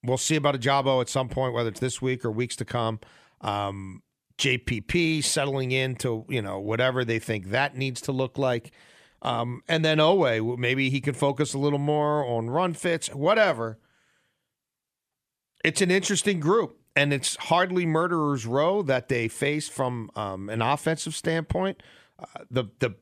we'll see about a job at some point, whether it's this week or weeks to come. Um, jpp settling into, you know, whatever they think that needs to look like. Um, and then Oway, maybe he can focus a little more on run fits. Whatever. It's an interesting group, and it's hardly Murderers Row that they face from um, an offensive standpoint. Uh, the the